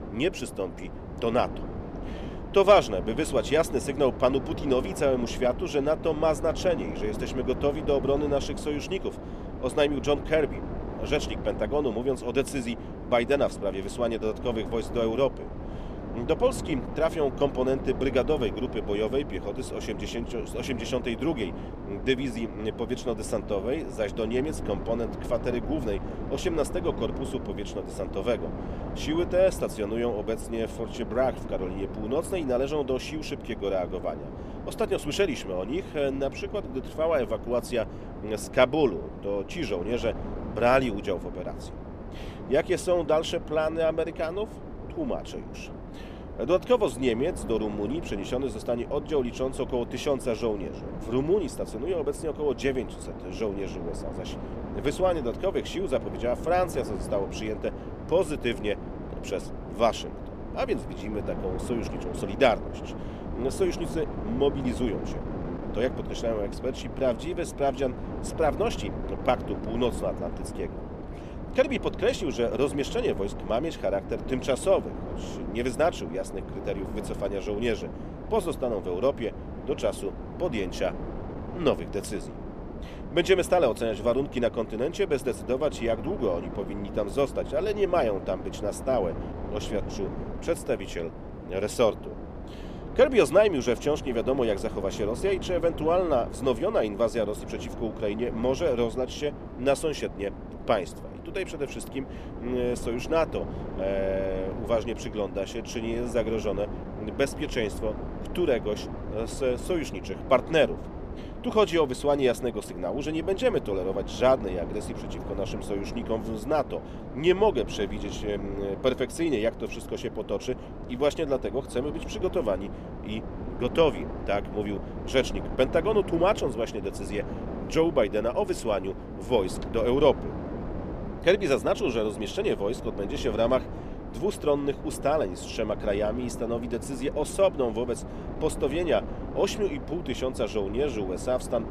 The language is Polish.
nie przystąpi do NATO. To ważne, by wysłać jasny sygnał panu Putinowi i całemu światu, że NATO ma znaczenie i że jesteśmy gotowi do obrony naszych sojuszników, oznajmił John Kirby, rzecznik Pentagonu, mówiąc o decyzji Bidena w sprawie wysłania dodatkowych wojsk do Europy. Do Polski trafią komponenty brygadowej grupy bojowej piechoty z, 80, z 82. Dywizji Powietrzno-Desantowej, zaś do Niemiec komponent kwatery głównej 18. Korpusu powietrzno Siły te stacjonują obecnie w Forcie Brach w Karolinie Północnej i należą do sił szybkiego reagowania. Ostatnio słyszeliśmy o nich, na przykład gdy trwała ewakuacja z Kabulu, to ci żołnierze brali udział w operacji. Jakie są dalsze plany Amerykanów? Tłumaczę już. Dodatkowo z Niemiec do Rumunii przeniesiony zostanie oddział liczący około tysiąca żołnierzy. W Rumunii stacjonuje obecnie około 900 żołnierzy USA, zaś wysłanie dodatkowych sił zapowiedziała Francja, co zostało przyjęte pozytywnie przez Waszyngton. A więc widzimy taką sojuszniczą solidarność. Sojusznicy mobilizują się. To, jak podkreślają eksperci, prawdziwy sprawdzian sprawności paktu północnoatlantyckiego. Skarbi podkreślił, że rozmieszczenie wojsk ma mieć charakter tymczasowy, choć nie wyznaczył jasnych kryteriów wycofania żołnierzy pozostaną w Europie do czasu podjęcia nowych decyzji. Będziemy stale oceniać warunki na kontynencie, bez decydować jak długo oni powinni tam zostać, ale nie mają tam być na stałe, oświadczył przedstawiciel resortu. Kerbi oznajmił, że wciąż nie wiadomo jak zachowa się Rosja i czy ewentualna wznowiona inwazja Rosji przeciwko Ukrainie może rozlać się na sąsiednie państwa. I tutaj przede wszystkim sojusz NATO uważnie przygląda się, czy nie jest zagrożone bezpieczeństwo któregoś z sojuszniczych partnerów. Tu chodzi o wysłanie jasnego sygnału, że nie będziemy tolerować żadnej agresji przeciwko naszym sojusznikom z NATO. Nie mogę przewidzieć perfekcyjnie, jak to wszystko się potoczy, i właśnie dlatego chcemy być przygotowani i gotowi, tak, mówił rzecznik Pentagonu, tłumacząc właśnie decyzję Joe Bidena o wysłaniu wojsk do Europy. Kerby zaznaczył, że rozmieszczenie wojsk odbędzie się w ramach dwustronnych ustaleń z trzema krajami i stanowi decyzję osobną wobec postawienia 8,5 tysiąca żołnierzy USA w stan